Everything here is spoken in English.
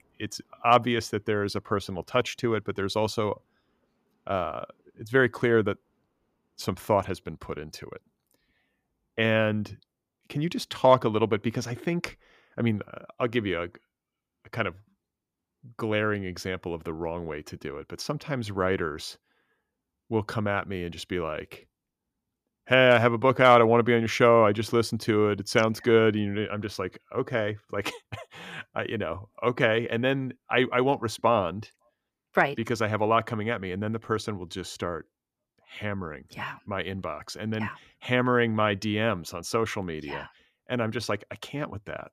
it's obvious that there is a personal touch to it, but there's also, uh, it's very clear that some thought has been put into it. And can you just talk a little bit? Because I think, I mean, I'll give you a, a kind of glaring example of the wrong way to do it. But sometimes writers will come at me and just be like, hey, I have a book out. I want to be on your show. I just listened to it. It sounds good. And you, I'm just like, okay. Like, I, you know, okay. And then I, I won't respond. Right. Because I have a lot coming at me. And then the person will just start. Hammering yeah. my inbox and then yeah. hammering my DMs on social media. Yeah. And I'm just like, I can't with that.